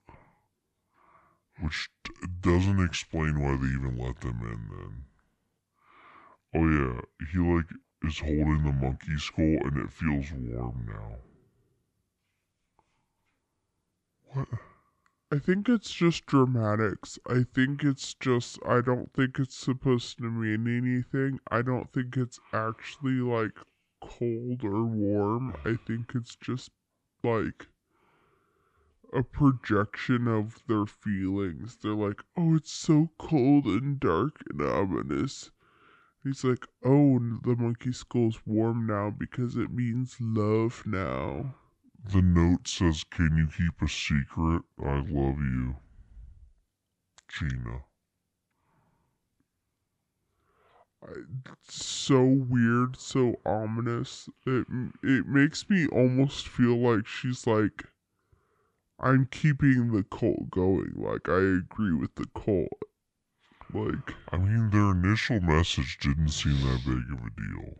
which doesn't explain why they even let them in then. Oh yeah, he like is holding the monkey skull and it feels warm now. What? I think it's just dramatics. I think it's just I don't think it's supposed to mean anything. I don't think it's actually like Cold or warm. I think it's just like a projection of their feelings. They're like, oh, it's so cold and dark and ominous. And he's like, oh, the monkey skull is warm now because it means love now. The note says, Can you keep a secret? I love you, Gina. It's so weird, so ominous. It, it makes me almost feel like she's like, I'm keeping the cult going. Like, I agree with the cult. Like, I mean, their initial message didn't seem that big of a deal.